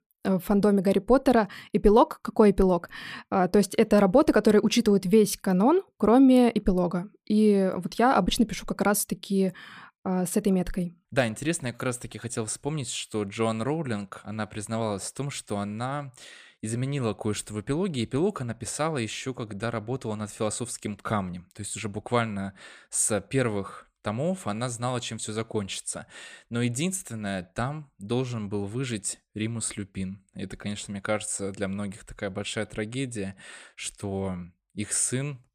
в а, фандоме Гарри Поттера — эпилог. Какой эпилог? А, то есть это работы, которые учитывают весь канон, кроме эпилога. И вот я обычно пишу как раз-таки а, с этой меткой. Да, интересно, я как раз-таки хотел вспомнить, что Джон Роулинг, она признавалась в том, что она изменила кое-что в эпилоге. Эпилог она писала еще, когда работала над философским камнем. То есть уже буквально с первых томов она знала, чем все закончится. Но единственное, там должен был выжить Римус Люпин. Это, конечно, мне кажется, для многих такая большая трагедия, что их сын,